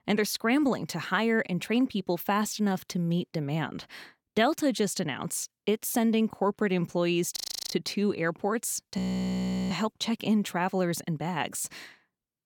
and they're scrambling to hire and train people fast enough to meet demand. Delta just announced it's sending corporate employees to two airports to help check in travelers and bags.